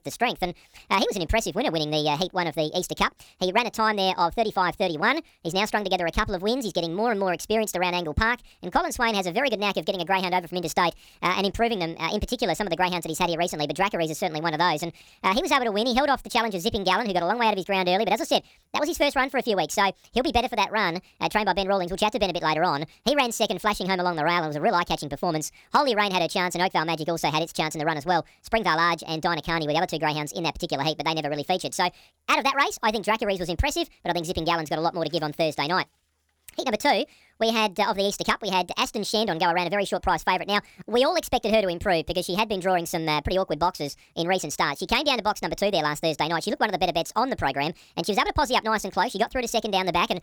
to strength. And uh, he was an impressive winner, winning the uh, heat one of the Easter Cup. He ran a time there of 35 31. He's now strung together a couple of wins. He's getting more and more experienced around Angle Park, and Colin Swain has a very good knack of getting a greyhound over from interstate uh, and improving them. Uh, in particular, some of the greyhounds that he's had here recently. But Dracarys is certainly one of those. And uh, he was able to win. He held off the challenge of Zipping Gallon who got a long way out of his ground early. But as I said, that was his first run for a few weeks. So he'll be better for that run, uh, trained by Ben Rawlings. We'll chat to Ben a bit later on. He ran second, flashing home along the rail, and it was a real eye catching performance. Holy Rain had her chance, and Oakvale Magic also had its chance in the run as well. Springvale Large and Dinah Carney were the other two Greyhounds in that particular heat, but they never really featured. So. Out of that race, I think Drakuris was impressive, but I think Zipping gallons has got a lot more to give on Thursday night. Heat number two. We had uh, of the Easter Cup, we had Aston Shandon go around a very short price favourite. Now, we all expected her to improve because she had been drawing some uh, pretty awkward boxes in recent starts. She came down to box number two there last Thursday night. She looked one of the better bets on the programme and she was able to posse up nice and close. She got through to second down the back and